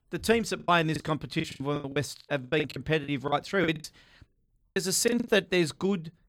the teams that play in this competition from the West have been competitive right through. It's there's a sense that there's good.